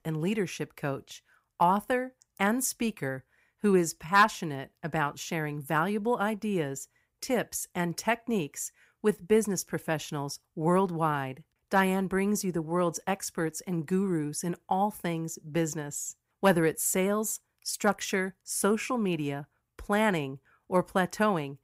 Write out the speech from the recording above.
and leadership coach, author, and speaker who is passionate about sharing valuable ideas, tips, and techniques with business professionals worldwide. Diane brings you the world's experts and gurus in all things business, whether it's sales, structure, social media, planning, or plateauing,